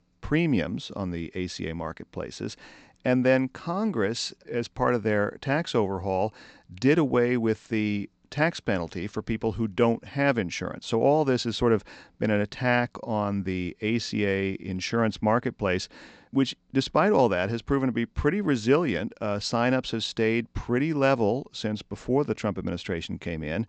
premiums on the ACA marketplaces. And then Congress, as part of their tax overhaul, did away with the Tax penalty for people who don't have insurance. So, all this has sort of been an attack on the ACA insurance marketplace. Which, despite all that, has proven to be pretty resilient. Uh, signups have stayed pretty level since before the Trump administration came in.